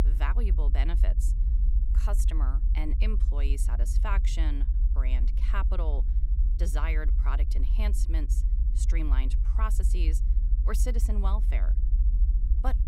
valuable benefits, customer and employee satisfaction, Brand capital, desired product enhancements, streamlined processes, or citizen welfare, but